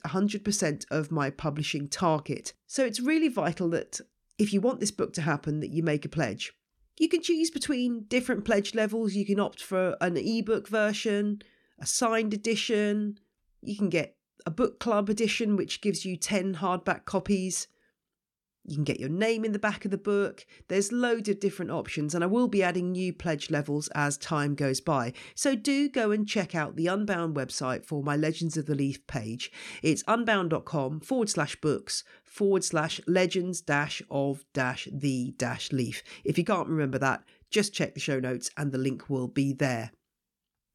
100% of my publishing target. So it's really vital that if you want this book to happen that you make a pledge. You can choose between different pledge levels. You can opt for an ebook version, a signed edition. You can get a book club edition which gives you 10 hardback copies you can get your name in the back of the book there's loads of different options and i will be adding new pledge levels as time goes by so do go and check out the unbound website for my legends of the leaf page it's unbound.com forward slash books forward slash legends of the leaf if you can't remember that just check the show notes and the link will be there